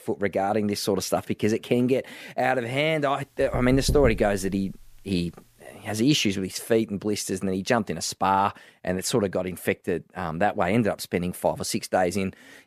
foot regarding this sort of stuff because it can get out of hand. I, I mean, the story goes that he he. He Has issues with his feet and blisters, and then he jumped in a spa, and it sort of got infected um, that way. Ended up spending five or six days in